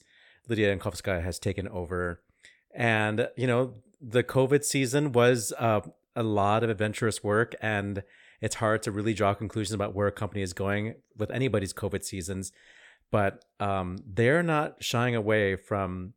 Lydia Ankovsky has taken over. And, you know, the COVID season was uh, a lot of adventurous work and. It's hard to really draw conclusions about where a company is going with anybody's COVID seasons, but um, they're not shying away from